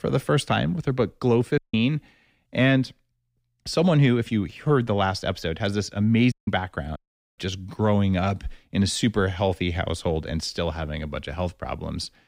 the first time with her book glow 15 and Someone who, if you heard the last episode, has this amazing background just growing up in a super healthy household and still having a bunch of health problems.